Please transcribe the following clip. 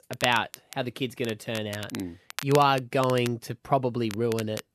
about how the kid's gonna turn out. Mm. You are going to probably ruin it